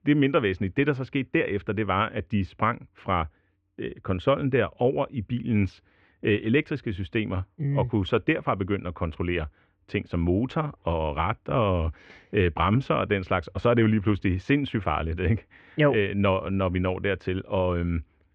det er mindre væsentligt. det der så skete derefter, det var, at de sprang fra øh, konsollen over i bilens øh, elektriske systemer, mm. og kunne så derfra begynde at kontrollere ting som motor og ret og øh, bremser og den slags, og så er det jo lige pludselig sindssygt farligt, ikke? Jo. Æ, når, når vi når dertil, og øhm,